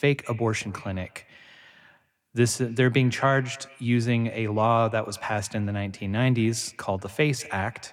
abortion clinic. This they're being charged using a law that was passed in the 1990s called the Face Act,